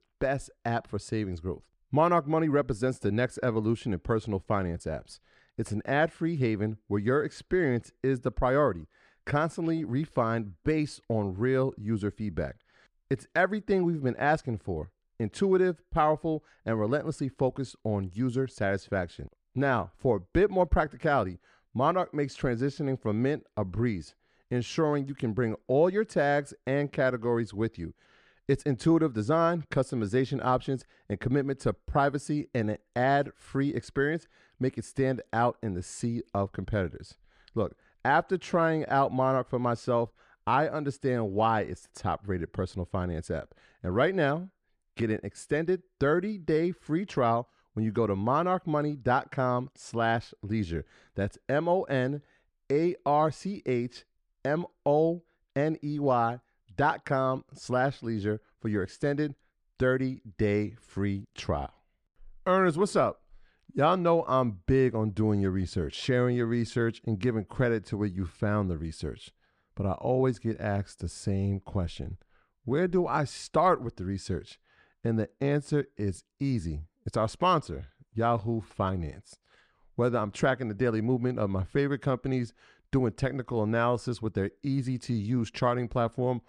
best app for savings growth. Monarch Money represents the next evolution in personal finance apps. It's an ad free haven where your experience is the priority, constantly refined based on real user feedback. It's everything we've been asking for intuitive, powerful, and relentlessly focused on user satisfaction. Now, for a bit more practicality, Monarch makes transitioning from Mint a breeze ensuring you can bring all your tags and categories with you. Its intuitive design, customization options, and commitment to privacy and an ad-free experience make it stand out in the sea of competitors. Look, after trying out Monarch for myself, I understand why it's the top-rated personal finance app. And right now, get an extended 30-day free trial when you go to monarchmoney.com/leisure. That's M O N A R C H M O N E Y dot com slash leisure for your extended 30 day free trial. Earners, what's up? Y'all know I'm big on doing your research, sharing your research, and giving credit to where you found the research. But I always get asked the same question Where do I start with the research? And the answer is easy it's our sponsor, Yahoo Finance. Whether I'm tracking the daily movement of my favorite companies, Doing technical analysis with their easy to use charting platform,